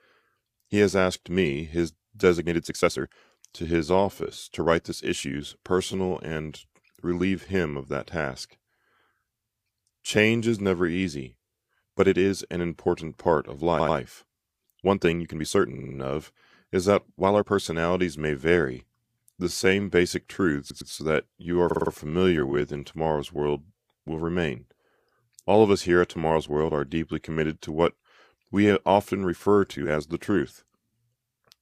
he has asked me, his designated successor, to his office to write this issue's personal and relieve him of that task. Change is never easy, but it is an important part of life. One thing you can be certain of is that while our personalities may vary, the same basic truths that you are familiar with in tomorrow's world. Will remain. All of us here at tomorrow's world are deeply committed to what we often refer to as the truth.